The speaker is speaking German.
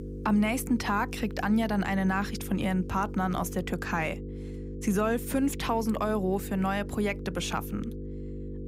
Am nächsten Tag kriegt Anja dann eine Nachricht von ihren Partnern aus der Türkei. Sie soll 5000 Euro für neue Projekte beschaffen.